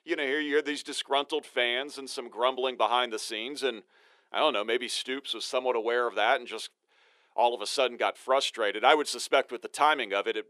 you know, here you hear these disgruntled fans and some grumbling behind the scenes, and I don't know. Maybe Stoops was somewhat aware of that and just. All of a sudden, got frustrated. I would suspect with the timing of it, it